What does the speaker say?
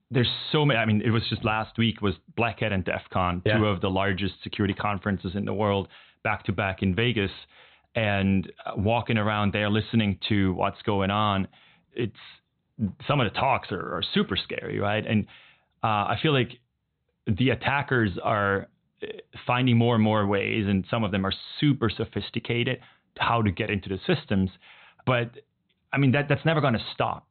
There's so many. I mean, it was just last week was Black Hat and DEF CON, yeah. two of the largest security conferences in the world, back to back in Vegas and walking around there listening to what's going on it's some of the talks are, are super scary right and uh, I feel like the attackers are finding more and more ways and some of them are super sophisticated how to get into the systems but I mean that that's never going to stop